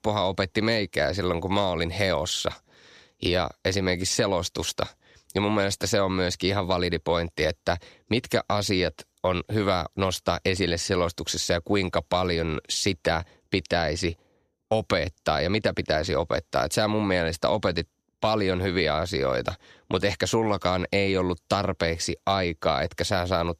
opetti meikää silloin, kun mä olin heossa ja esimerkiksi selostusta. Ja mun mielestä se on myöskin ihan validi pointti, että mitkä asiat on hyvä nostaa esille selostuksessa ja kuinka paljon sitä pitäisi opettaa ja mitä pitäisi opettaa. Et sä mun mielestä opetit paljon hyviä asioita, mutta ehkä sullakaan ei ollut tarpeeksi aikaa, etkä sä saanut